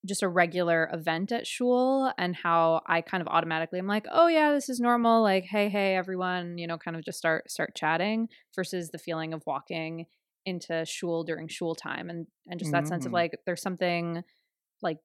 just a regular event at school and how I kind of automatically I'm like oh yeah this is normal like hey hey everyone you know kind of just start start chatting versus the feeling of walking into school during school time and and just mm-hmm. that sense of like there's something like